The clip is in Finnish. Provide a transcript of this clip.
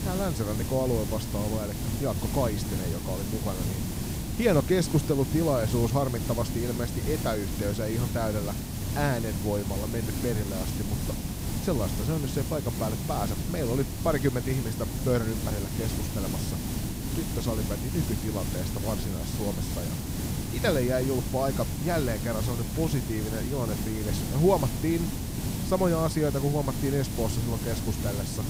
tämä Länsirannikon alueen vastaava, eli Jaakko Kaistinen, joka oli mukana, niin hieno keskustelutilaisuus, harmittavasti ilmeisesti etäyhteys ei ihan täydellä äänenvoimalla mennyt perille asti, mutta sellaista se on, jos ei paikan päälle pääse. Meillä oli parikymmentä ihmistä pöydän ympärillä keskustelemassa tyttösalibändin nykytilanteesta varsinaisessa suomessa Itelle jäi julppa aika jälleen kerran sellainen positiivinen, iloinen fiilis. Huomattiin samoja asioita, kuin huomattiin Espoossa silloin keskustellessa